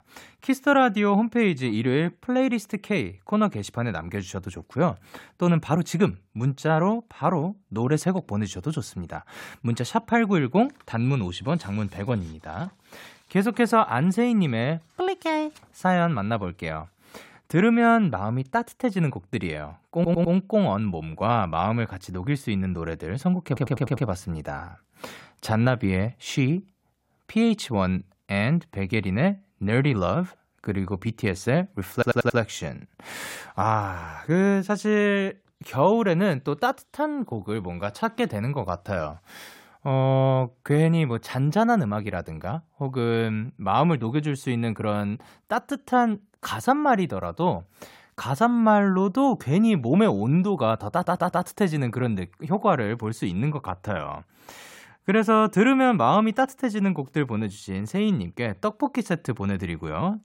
키스터라디오 홈페이지 일요일 플레이리스트 K 코너 게시판에 남겨주셔도 좋고요. 또는 바로 지금 문자로 바로 노래 3곡 보내주셔도 좋습니다. 문자 샵8910, 단문 50원, 장문 100원입니다. 계속해서 안세희님의플이케이 사연 만나볼게요. 들으면 마음이 따뜻해지는 곡들이에요. 꽁꽁 언 몸과 마음을 같이 녹일 수 있는 노래들 선곡해봤습니다. 잔나비의 She, Ph1 and 베개린의 Nerdy Love, 그리고 BTS의 Reflection. 아, 그, 사실, 겨울에는 또 따뜻한 곡을 뭔가 찾게 되는 것 같아요. 어, 괜히 뭐 잔잔한 음악이라든가, 혹은 마음을 녹여줄 수 있는 그런 따뜻한 가산말이더라도, 가산말로도 괜히 몸의 온도가 더 따뜻해지는 그런 효과를 볼수 있는 것 같아요. 그래서 들으면 마음이 따뜻해지는 곡들 보내주신 세인님께 떡볶이 세트 보내드리고요.